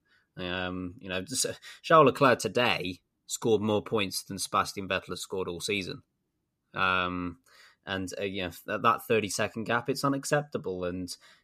Um, you know, Charles Leclerc today scored more points than Sebastian Vettel has scored all season. Um, and uh, yeah, that, that thirty second gap it's unacceptable and.